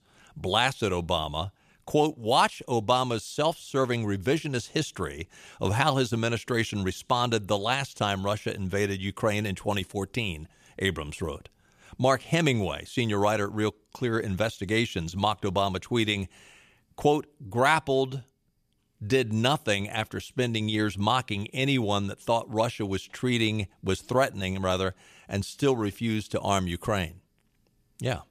blasted Obama. Quote, watch Obama's self serving revisionist history of how his administration responded the last time Russia invaded Ukraine in 2014, Abrams wrote. Mark Hemingway, senior writer at Real Clear Investigations, mocked Obama, tweeting, Quote, grappled, did nothing after spending years mocking anyone that thought Russia was treating, was threatening, rather, and still refused to arm Ukraine. Yeah.